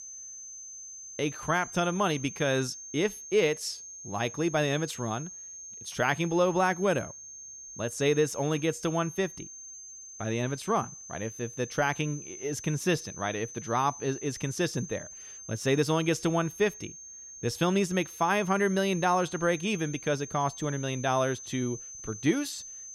a crap ton of money because, if it's likely by the end of its run, it's tracking below Black Widow. Let's say this only gets to 150 by the end of its run, right? If, if the tracking is consistent, right? If the drop is, is consistent there. Let's say this only gets to 150. This film needs to make $500 million to break even because it costs $200 million to produce,